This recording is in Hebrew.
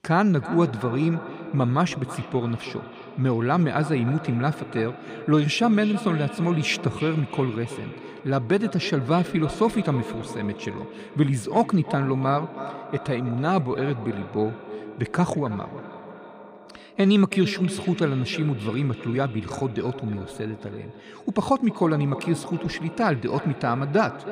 נגעו הדברים ממש בציפור נפשו. מעולם מאז העימות עם לאפטר, לא הרשה מנלסון לעצמו להשתחרר מכל רסן, לאבד את השלווה הפילוסופית המפורסמת שלו, ולזעוק ניתן לומר, את האמונה הבוערת בליבו, וכך הוא אמר. איני מכיר שום זכות על אנשים ודברים התלויה בהלכות דעות ומיוסדת עליהם, ופחות מכל אני מכיר זכות ושליטה על דעות מטעם הדת.